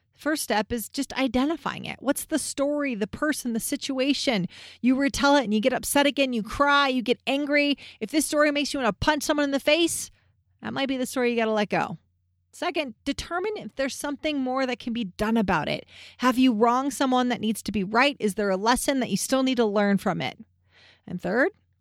First step is just identifying it. What's the story, the person, the situation? You retell it and you get upset again, you cry, you get angry. If this story makes you want to punch someone in the face, that might be the story you got to let go. Second, determine if there's something more that can be done about it. Have you wronged someone that needs to be right? Is there a lesson that you still need to learn from it? And third,